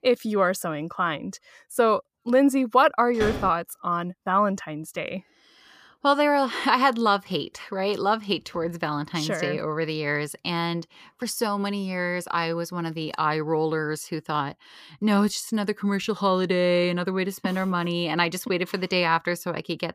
if you are so inclined. So, Lindsay, what are your thoughts on Valentine's Day? Well there I had love hate right love hate towards Valentine's sure. Day over the years and for so many years I was one of the eye rollers who thought no it's just another commercial holiday another way to spend our money and I just waited for the day after so I could